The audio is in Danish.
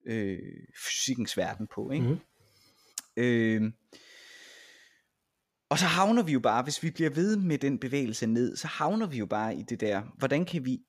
øh, fysikkens verden på. Ikke? Mm-hmm. Øh, og så havner vi jo bare, hvis vi bliver ved med den bevægelse ned, så havner vi jo bare i det der, hvordan kan vi